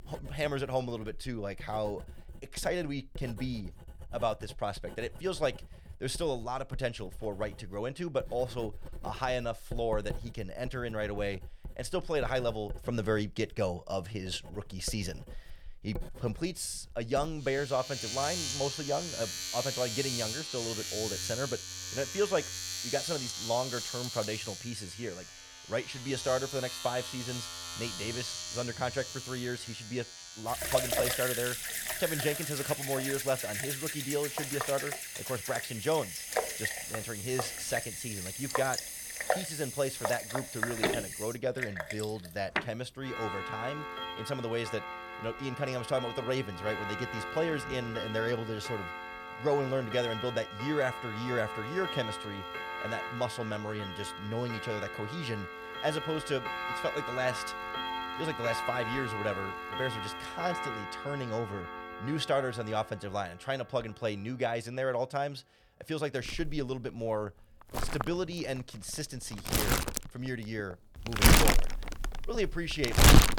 hammers at home a little bit too like how excited we can be about this prospect that it feels like there's still a lot of potential for Wright to grow into but also a high enough floor that he can enter in right away and still play at a high level from the very get-go of his rookie season he completes a young bears offensive line mostly young uh, offensive line getting younger still a little bit old at center but you know it feels like you got some of these longer term foundational pieces here like Wright should be a starter for the next five seasons. Nate Davis is under contract for three years. He should be a lot plug and play starter there. Tevin Jenkins has a couple more years left on his rookie deal. should be a starter. And of course, Braxton Jones just entering his second season. Like you've got pieces in place for that group to really kind of grow together and build that chemistry over time in some of the ways that, you know, Ian Cunningham was talking about with the Ravens, right? Where they get these players in and they're able to just sort of grow and learn together and build that year after year after year chemistry and that muscle memory and just knowing each other that cohesion as opposed to it's felt like the last feels like the last 5 years or whatever the bears are just constantly turning over new starters on the offensive line and trying to plug and play new guys in there at all times it feels like there should be a little bit more stability and consistency here from year to year moving forward really appreciate